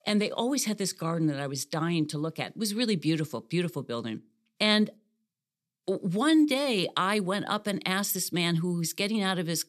And they always had this garden that I was dying to look at. It was really beautiful, beautiful building. And one day I went up and asked this man who was getting out of his